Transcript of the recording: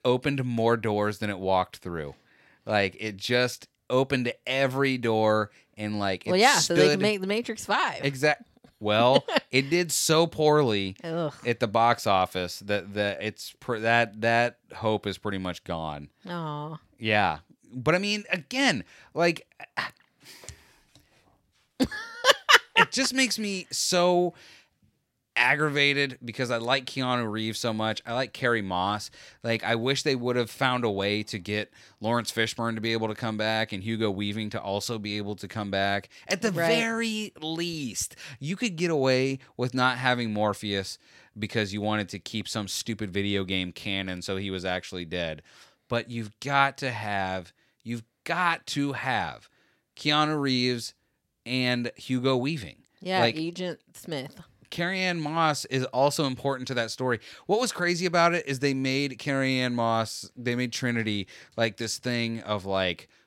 opened more doors than it walked through like it just opened every door and like well, yeah so they made make the matrix five exactly well, it did so poorly Ugh. at the box office that that it's that that hope is pretty much gone. Oh. Yeah. But I mean again, like It just makes me so Aggravated because I like Keanu Reeves so much. I like Carrie Moss. Like I wish they would have found a way to get Lawrence Fishburne to be able to come back and Hugo Weaving to also be able to come back. At the very least, you could get away with not having Morpheus because you wanted to keep some stupid video game canon so he was actually dead. But you've got to have you've got to have Keanu Reeves and Hugo Weaving. Yeah, Agent Smith. Carrie Ann Moss is also important to that story. What was crazy about it is they made Carrie anne Moss, they made Trinity like this thing of like,